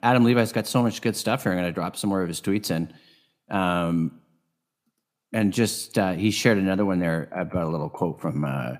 Adam Levi's got so much good stuff here. I'm going to drop some more of his tweets in. Um, and just uh, he shared another one there about a little quote from,